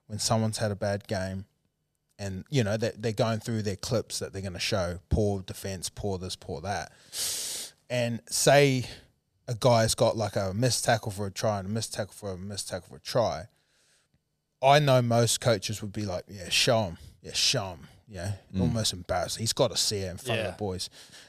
when someone's had a bad game. And you know they they're going through their clips that they're going to show poor defense, poor this, poor that, and say a guy's got like a missed tackle for a try and a missed tackle for a missed tackle for a try. I know most coaches would be like, yeah, show him. yeah, show him, yeah, mm. almost embarrassed. He's got to see it in front yeah. of the boys,